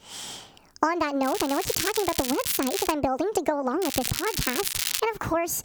On that note, I know I keep talking about the website that I'm building to go along with this podcast, and of course.